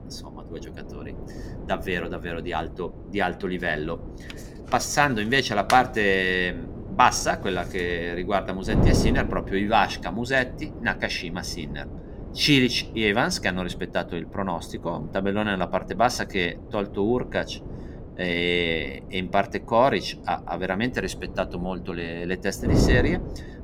insomma, due giocatori davvero, davvero di alto di alto livello. Passando invece alla parte bassa, quella che riguarda Musetti e Sinner: proprio Ivasca, Musetti, Nakashima, Sinner, Cilic e Evans che hanno rispettato il pronostico. Un tabellone nella parte bassa che, tolto Urkac e, e in parte Coric ha, ha veramente rispettato molto le, le teste di serie